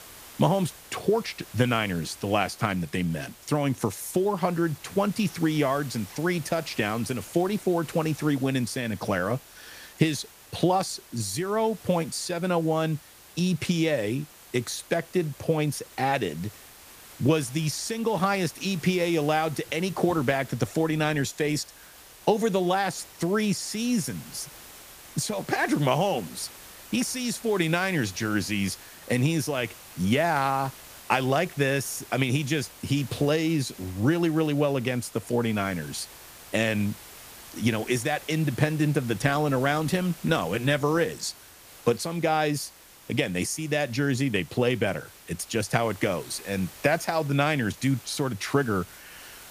Mahomes torched the Niners the last time that they met, throwing for 423 yards and three touchdowns in a 44-23 win in Santa Clara. His plus 0.701 EPA expected points added was the single highest EPA allowed to any quarterback that the 49ers faced over the last 3 seasons. So Patrick Mahomes, he sees 49ers jerseys and he's like, "Yeah, I like this." I mean, he just he plays really really well against the 49ers. And you know, is that independent of the talent around him? No, it never is. But some guys Again, they see that jersey, they play better. It's just how it goes. And that's how the Niners do sort of trigger